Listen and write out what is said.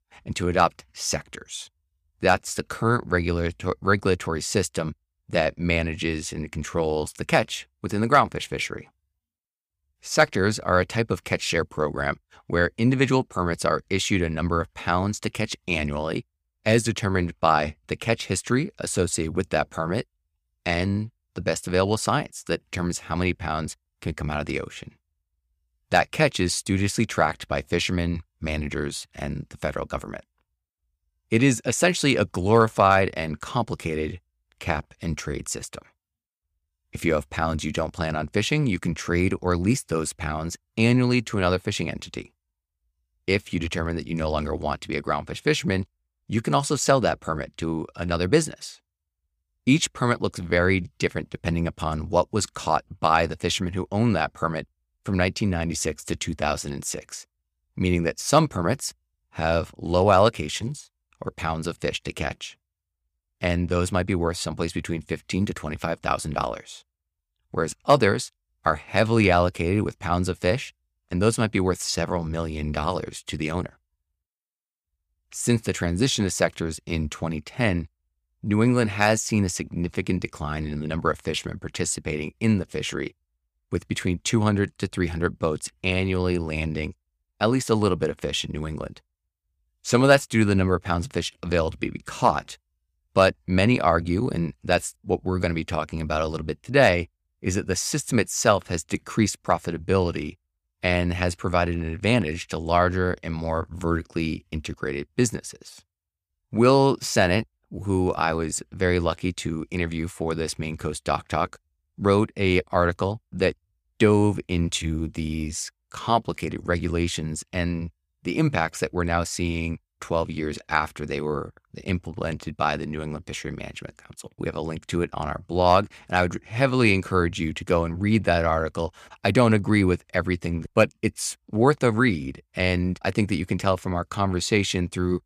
and to adopt sectors. That's the current regulator- regulatory system that manages and controls the catch within the groundfish fishery. Sectors are a type of catch share program where individual permits are issued a number of pounds to catch annually, as determined by the catch history associated with that permit. And the best available science that determines how many pounds can come out of the ocean. That catch is studiously tracked by fishermen, managers, and the federal government. It is essentially a glorified and complicated cap and trade system. If you have pounds you don't plan on fishing, you can trade or lease those pounds annually to another fishing entity. If you determine that you no longer want to be a groundfish fisherman, you can also sell that permit to another business. Each permit looks very different depending upon what was caught by the fishermen who owned that permit from 1996 to 2006, meaning that some permits have low allocations or pounds of fish to catch, and those might be worth someplace between 15 to 25 thousand dollars, whereas others are heavily allocated with pounds of fish, and those might be worth several million dollars to the owner. Since the transition to sectors in 2010. New England has seen a significant decline in the number of fishermen participating in the fishery, with between 200 to 300 boats annually landing at least a little bit of fish in New England. Some of that's due to the number of pounds of fish available to be caught, but many argue, and that's what we're going to be talking about a little bit today, is that the system itself has decreased profitability and has provided an advantage to larger and more vertically integrated businesses. Will Senate who I was very lucky to interview for this main Coast doc talk, wrote an article that dove into these complicated regulations and the impacts that we're now seeing. 12 years after they were implemented by the new england fishery management council we have a link to it on our blog and i would heavily encourage you to go and read that article i don't agree with everything but it's worth a read and i think that you can tell from our conversation through